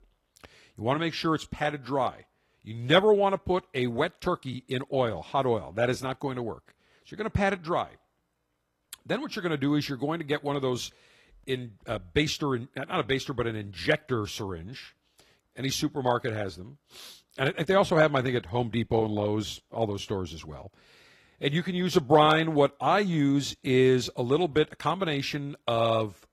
You want to make sure it's padded dry. You never want to put a wet turkey in oil, hot oil. That is not going to work. So, you're going to pat it dry. Then, what you're going to do is you're going to get one of those in a uh, baster, in, not a baster, but an injector syringe. Any supermarket has them. And they also have them, I think, at Home Depot and Lowe's, all those stores as well. And you can use a brine. What I use is a little bit a combination of